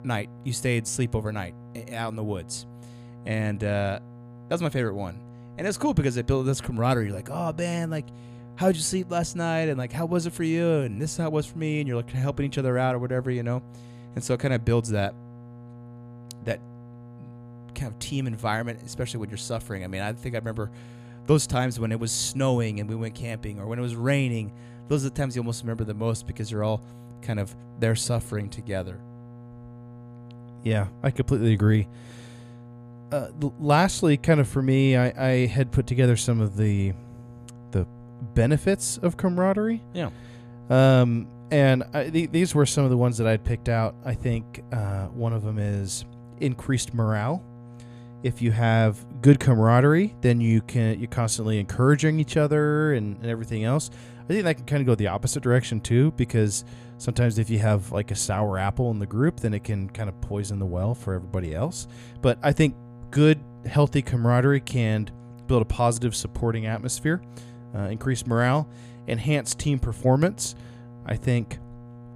night. You stayed sleep overnight out in the woods. And, uh, that was my favorite one. And it's cool because it builds this camaraderie, you're like, Oh man, like how'd you sleep last night? And like, how was it for you? And this is how it was for me, and you're like helping each other out or whatever, you know? And so it kind of builds that that kind of team environment, especially when you're suffering. I mean, I think I remember those times when it was snowing and we went camping or when it was raining, those are the times you almost remember the most because you're all kind of there suffering together. Yeah, I completely agree. Uh, lastly kind of for me I, I had put together some of the the benefits of camaraderie yeah um, and I, th- these were some of the ones that I'd picked out I think uh, one of them is increased morale if you have good camaraderie then you can you're constantly encouraging each other and, and everything else I think that can kind of go the opposite direction too because sometimes if you have like a sour apple in the group then it can kind of poison the well for everybody else but I think Good healthy camaraderie can build a positive supporting atmosphere, uh, increase morale, enhance team performance. I think